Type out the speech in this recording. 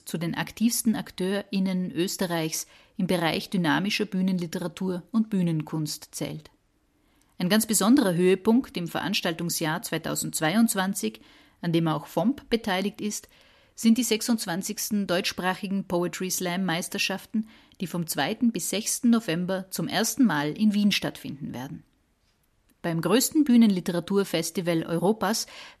zu den aktivsten AkteurInnen Österreichs im Bereich dynamischer Bühnenliteratur und Bühnenkunst zählt. Ein ganz besonderer Höhepunkt im Veranstaltungsjahr 2022, an dem auch FOMP beteiligt ist, sind die 26. deutschsprachigen Poetry Slam Meisterschaften, die vom 2. bis 6. November zum ersten Mal in Wien stattfinden werden. Beim größten Bühnenliteraturfestival Europas